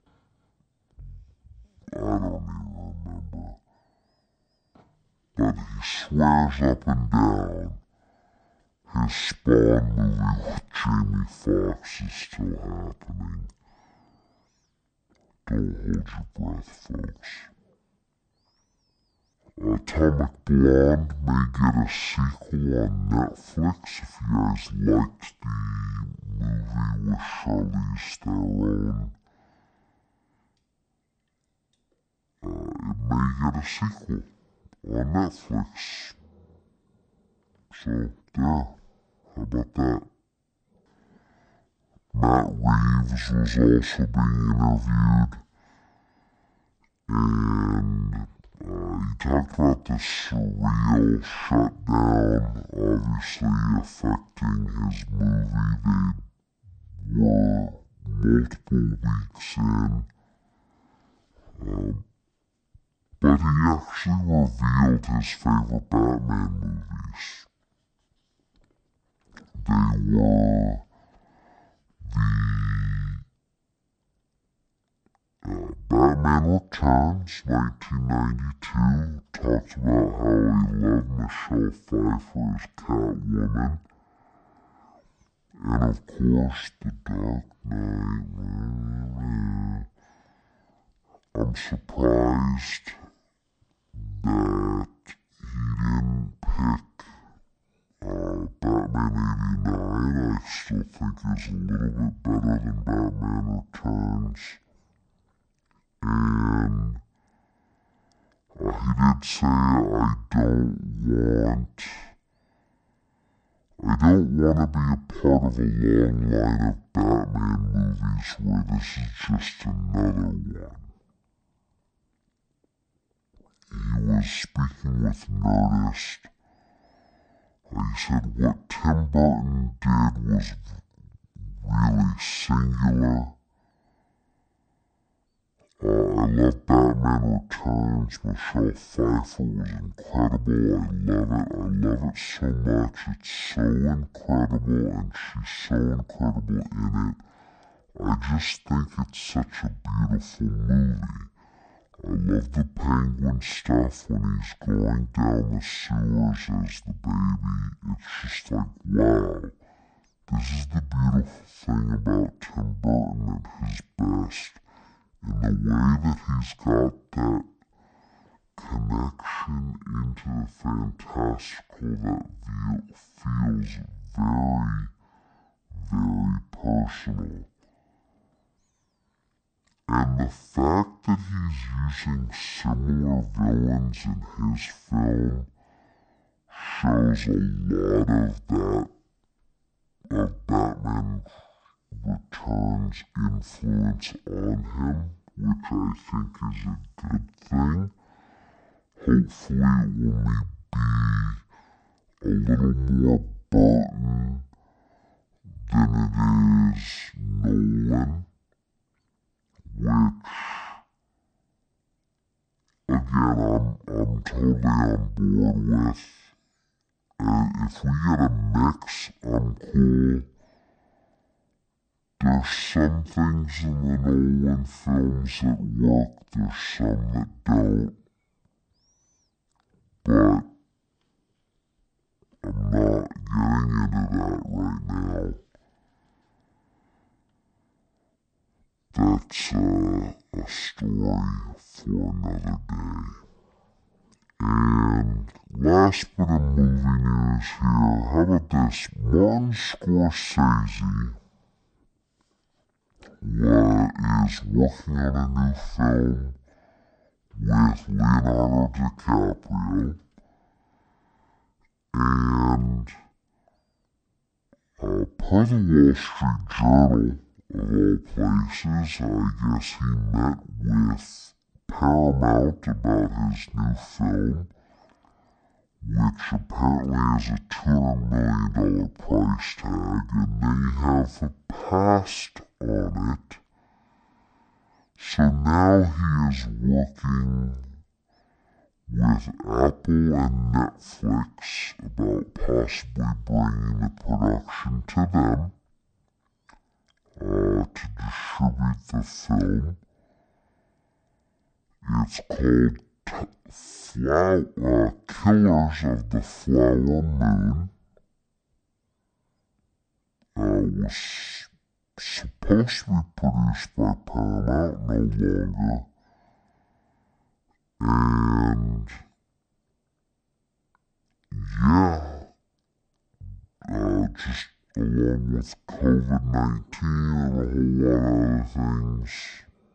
I don't even remember. But he swears up and down. His Spawn movie with Jamie Foxx is still happening. Don't hold your breath, folks. Atomic Blonde may get a sequel on Netflix. If you guys liked the movie with Charlize Theron, uh, it may get a sequel on Netflix. So, there. How about that? Matt Reeves was also being interviewed. And uh, he talked about the surreal shutdown, obviously affecting his movie. They were multiple weeks in. Um, but he actually revealed his favorite Batman movies. They were the uh, Batman Returns, 1992. Talked about how he loved Michelle Pfeiffer as Catwoman, and of course the Dark Knight. I'm surprised that he didn't pick uh, Batman '89. I still think is a little bit better than Batman Returns. And uh, he did say, I don't want. I don't want to be a part of a long line of Batman movies where this is just another one. He was speaking with Nerdist. He said, What Tim Burton did was really singular. Uh, I love Batman Returns. Michelle Pfeiffer was incredible. I love it. I love it so much. It's so incredible, and she's so incredible in it. I just think it's such a beautiful movie. I love the penguin stuff when he's going down the sewers as the baby. It's just like, wow, this is the beautiful thing about Tim Burton at his best in the way that he's got that connection into the fantastical that ve- feels very very personal and the fact that he's using similar villains in his film shows a lot of that of Batman returns influence on him which I think is a good thing. hopefully it will be a little more Burton than it is Nolan which again'm I'm, I'm totally on board with if we get a mix I'm cool. There's some things in the Nolan films that work. There's some that don't. But I'm not getting into that right now. That's a, a story for another day. And last bit of movie news here. How about this? Martin Scorsese wa- is working on a new film with Leonardo DiCaprio. And uh, per the Wall Street Journal, of all places, I guess he met with Paramount about his new film which apparently has a $200 million price tag and they have passed on it so now he is working with apple and netflix about possibly bringing the production to them uh, to distribute the film it's called T- Flow, uh, killers of the flower moon uh, it was supposed to be produced by paramount no longer and yeah uh, just along with covid-19 and a whole lot of other things